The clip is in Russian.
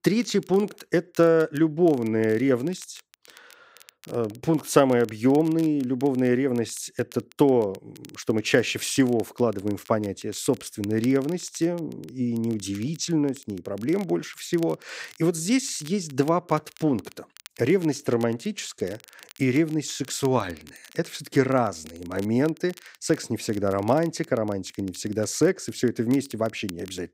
третий пункт – это любовная ревность, Пункт самый объемный. Любовная ревность – это то, что мы чаще всего вкладываем в понятие собственной ревности. И неудивительно, с ней проблем больше всего. И вот здесь есть два подпункта. Ревность романтическая и ревность сексуальная. Это все-таки разные моменты. Секс не всегда романтика, романтика не всегда секс. И все это вместе вообще не